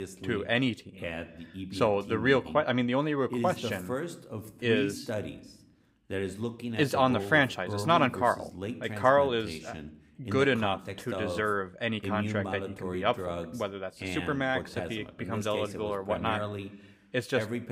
to any team so the real que- i mean, the only real question is is on the franchise. it's not on carl. like carl is good enough to deserve any contract that he can be up for, whether that's the supermax, if he becomes eligible or whatnot. it's just,